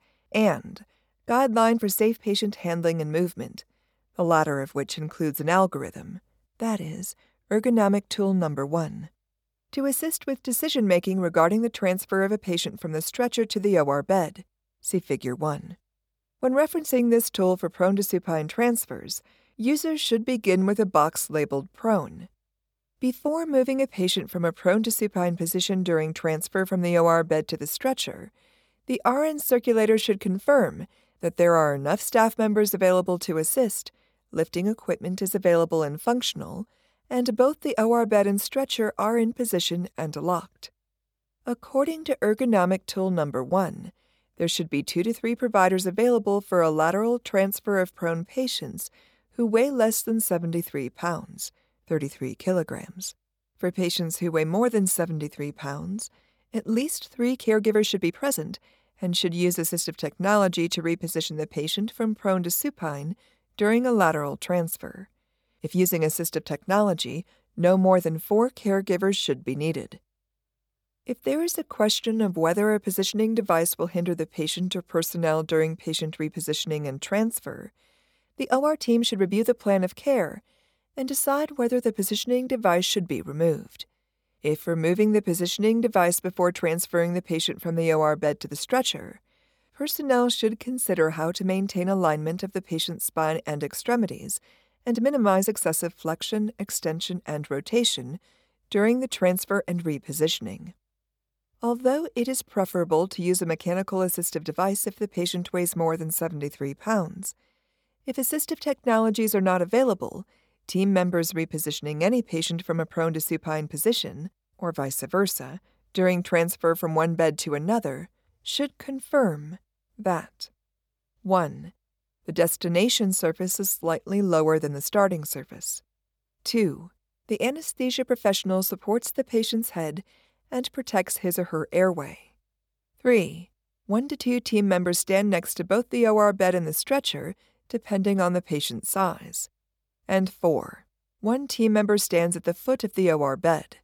and guideline for safe patient handling and movement. The latter of which includes an algorithm, that is, ergonomic tool number one. To assist with decision making regarding the transfer of a patient from the stretcher to the OR bed. See Figure 1. When referencing this tool for prone to supine transfers, users should begin with a box labeled prone. Before moving a patient from a prone to supine position during transfer from the OR bed to the stretcher, the RN circulator should confirm that there are enough staff members available to assist, lifting equipment is available and functional and both the or bed and stretcher are in position and locked according to ergonomic tool number 1 there should be two to three providers available for a lateral transfer of prone patients who weigh less than 73 pounds 33 kilograms for patients who weigh more than 73 pounds at least three caregivers should be present and should use assistive technology to reposition the patient from prone to supine during a lateral transfer if using assistive technology, no more than four caregivers should be needed. If there is a question of whether a positioning device will hinder the patient or personnel during patient repositioning and transfer, the OR team should review the plan of care and decide whether the positioning device should be removed. If removing the positioning device before transferring the patient from the OR bed to the stretcher, personnel should consider how to maintain alignment of the patient's spine and extremities. And minimize excessive flexion, extension, and rotation during the transfer and repositioning. Although it is preferable to use a mechanical assistive device if the patient weighs more than 73 pounds, if assistive technologies are not available, team members repositioning any patient from a prone to supine position, or vice versa, during transfer from one bed to another should confirm that. 1. The destination surface is slightly lower than the starting surface. 2. The anesthesia professional supports the patient's head and protects his or her airway. 3. One to two team members stand next to both the OR bed and the stretcher depending on the patient's size. And 4. One team member stands at the foot of the OR bed.